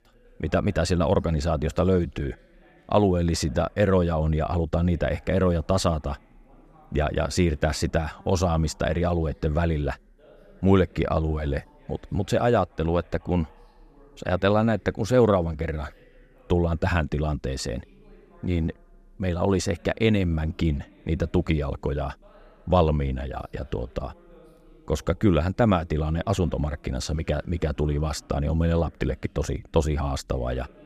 mitä, mitä sillä organisaatiosta löytyy. Alueellisia eroja on ja halutaan niitä ehkä eroja tasata ja, ja siirtää sitä osaamista eri alueiden välillä muillekin alueille. Mutta mut se ajattelu, että kun jos ajatellaan näitä, kun seuraavan kerran tullaan tähän tilanteeseen, niin Meillä olisi ehkä enemmänkin niitä tukijalkoja valmiina. ja, ja tuota, Koska kyllähän tämä tilanne asuntomarkkinassa, mikä, mikä tuli vastaan, niin on meidän lapsillekin tosi, tosi haastavaa ja